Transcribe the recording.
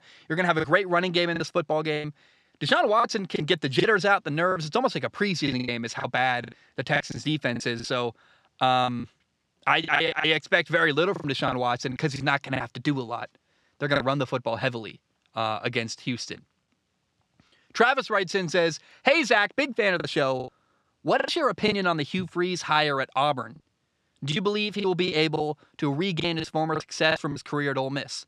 going to have a great running game in this football game. Deshaun Watson can get the jitters out, the nerves. It's almost like a preseason game is how bad the Texans defense is. So um, I, I, I expect very little from Deshaun Watson because he's not going to have to do a lot. They're going to run the football heavily uh, against Houston. Travis writes in says, Hey Zach, big fan of the show. What is your opinion on the Hugh Freeze hire at Auburn? Do you believe he will be able to regain his former success from his career at Ole Miss?